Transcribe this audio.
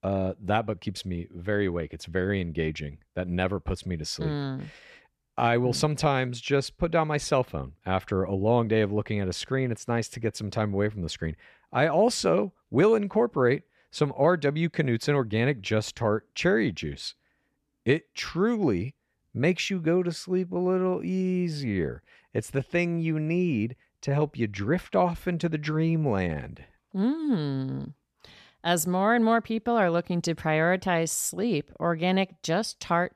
Uh, that book keeps me very awake. It's very engaging. That never puts me to sleep. Mm. I will sometimes just put down my cell phone after a long day of looking at a screen. It's nice to get some time away from the screen. I also will incorporate some R.W. Knutson Organic Just Tart Cherry Juice. It truly makes you go to sleep a little easier. It's the thing you need to help you drift off into the dreamland. Mm. As more and more people are looking to prioritize sleep, organic just tart